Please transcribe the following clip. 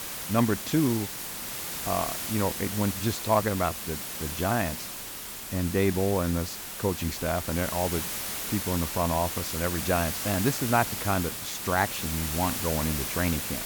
Number two, uh, you know, it when just talking about the the Giants and Dable and this coaching staff and all the People in the front office and every Giants fan. This is not the kind of distraction you want going into training